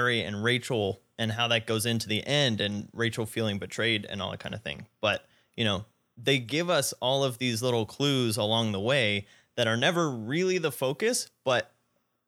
and Rachel and how that goes into the end and Rachel feeling betrayed and all that kind of thing. But, you know, they give us all of these little clues along the way that are never really the focus, but